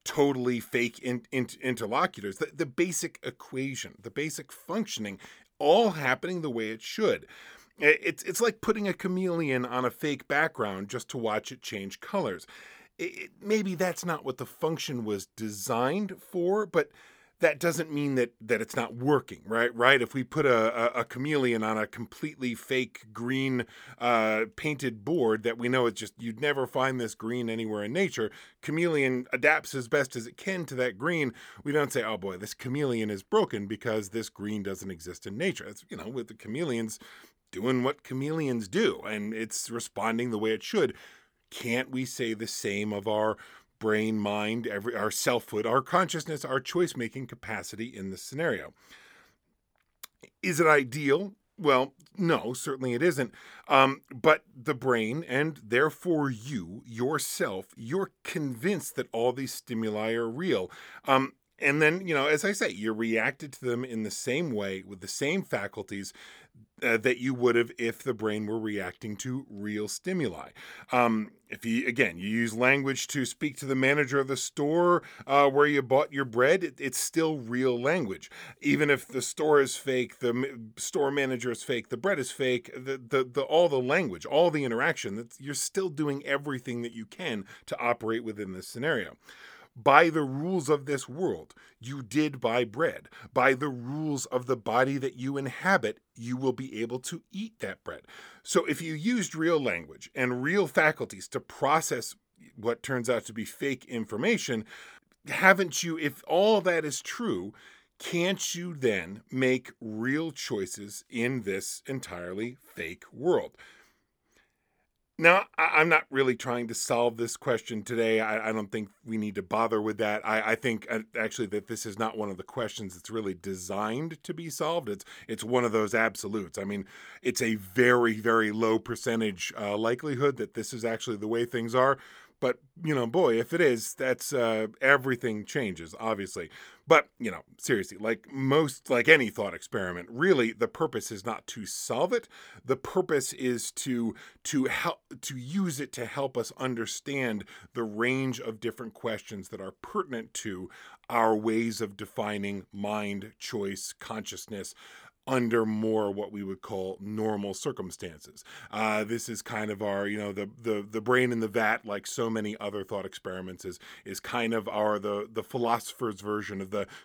totally fake in, in, interlocutors the, the basic equation the basic functioning all happening the way it should it, it's it's like putting a chameleon on a fake background just to watch it change colors it, it, maybe that's not what the function was designed for but that doesn't mean that that it's not working, right? Right. If we put a, a, a chameleon on a completely fake green uh, painted board that we know it's just you'd never find this green anywhere in nature, chameleon adapts as best as it can to that green. We don't say, oh boy, this chameleon is broken because this green doesn't exist in nature. It's, you know, with the chameleons doing what chameleons do, and it's responding the way it should. Can't we say the same of our? Brain, mind, every, our selfhood, our consciousness, our choice-making capacity in this scenario. Is it ideal? Well, no, certainly it isn't. Um, but the brain, and therefore you, yourself, you're convinced that all these stimuli are real. Um and then you know as i say you reacted to them in the same way with the same faculties uh, that you would have if the brain were reacting to real stimuli um, if you again you use language to speak to the manager of the store uh, where you bought your bread it, it's still real language even if the store is fake the store manager is fake the bread is fake the the, the all the language all the interaction that you're still doing everything that you can to operate within this scenario by the rules of this world, you did buy bread. By the rules of the body that you inhabit, you will be able to eat that bread. So, if you used real language and real faculties to process what turns out to be fake information, haven't you, if all that is true, can't you then make real choices in this entirely fake world? Now I'm not really trying to solve this question today. I don't think we need to bother with that. I think actually that this is not one of the questions that's really designed to be solved. It's it's one of those absolutes. I mean, it's a very very low percentage likelihood that this is actually the way things are but you know boy if it is that's uh, everything changes obviously but you know seriously like most like any thought experiment really the purpose is not to solve it the purpose is to to help to use it to help us understand the range of different questions that are pertinent to our ways of defining mind choice consciousness under more what we would call normal circumstances, uh, this is kind of our you know the the the brain in the vat, like so many other thought experiments, is is kind of our the the philosopher's version of the